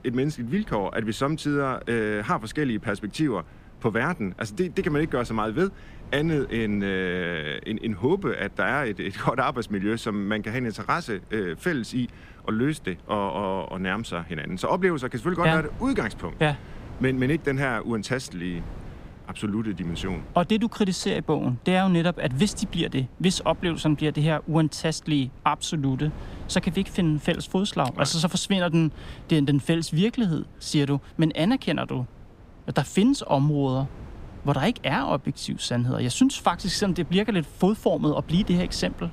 et menneskeligt vilkår, at vi samtidig øh, har forskellige perspektiver på verden. Altså det, det kan man ikke gøre så meget ved, andet end øh, en, en håbe, at der er et, et godt arbejdsmiljø, som man kan have en interesse øh, fælles i at løse det og, og, og nærme sig hinanden. Så oplevelser kan selvfølgelig godt ja. være et udgangspunkt, ja. men, men ikke den her uantastelige absolute dimension. Og det, du kritiserer i bogen, det er jo netop, at hvis de bliver det, hvis oplevelsen bliver det her uantastelige, absolute, så kan vi ikke finde en fælles fodslag. Nej. Altså, så forsvinder den, den, den, fælles virkelighed, siger du. Men anerkender du, at der findes områder, hvor der ikke er objektiv sandhed. Jeg synes faktisk, selvom det bliver lidt fodformet at blive det her eksempel,